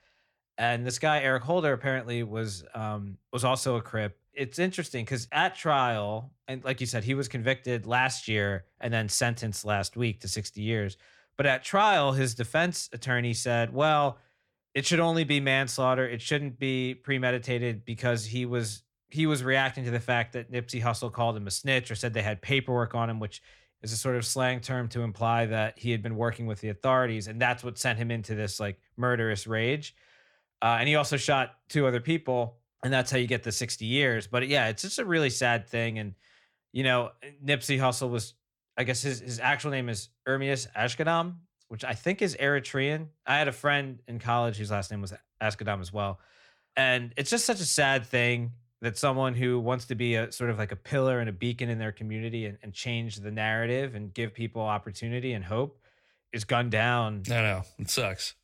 and this guy Eric Holder apparently was um, was also a crip. It's interesting cuz at trial and like you said he was convicted last year and then sentenced last week to 60 years. But at trial his defense attorney said, "Well, it should only be manslaughter. It shouldn't be premeditated because he was he was reacting to the fact that Nipsey Hustle called him a snitch or said they had paperwork on him which is a sort of slang term to imply that he had been working with the authorities and that's what sent him into this like murderous rage." Uh, and he also shot two other people, and that's how you get the 60 years. But yeah, it's just a really sad thing. And you know, Nipsey Hussle was, I guess, his his actual name is Hermias Ashkadam, which I think is Eritrean. I had a friend in college whose last name was Ashkadam as well. And it's just such a sad thing that someone who wants to be a sort of like a pillar and a beacon in their community and, and change the narrative and give people opportunity and hope is gunned down. I know it sucks.